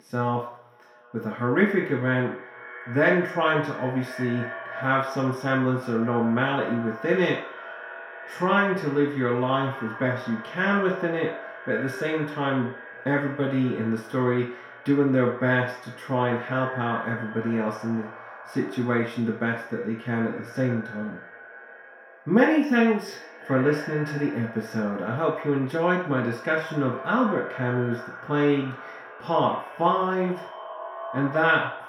with a horrific event, then trying to obviously have some semblance of normality within it, trying to live your life as best you can within it, but at the same time, everybody in the story doing their best to try and help out everybody else in the situation the best that they can at the same time. Many thanks for listening to the episode. I hope you enjoyed my discussion of Albert Camus' The Plague, part five. And that